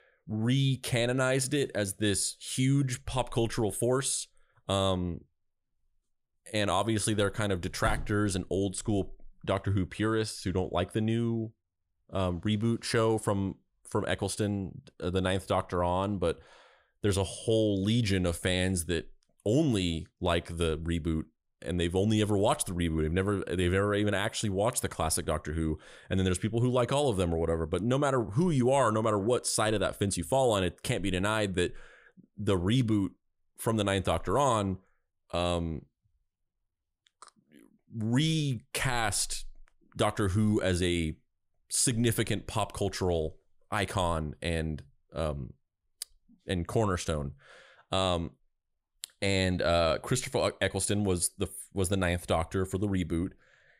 re canonized it as this huge pop cultural force. Um, and obviously, there are kind of detractors and old school Doctor Who purists who don't like the new um, reboot show from, from Eccleston, uh, The Ninth Doctor On, but there's a whole legion of fans that. Only like the reboot, and they've only ever watched the reboot. They've never, they've ever even actually watched the classic Doctor Who. And then there's people who like all of them or whatever. But no matter who you are, no matter what side of that fence you fall on, it can't be denied that the reboot from the Ninth Doctor on um, recast Doctor Who as a significant pop cultural icon and um, and cornerstone. Um, and uh, Christopher Eccleston was the was the ninth Doctor for the reboot,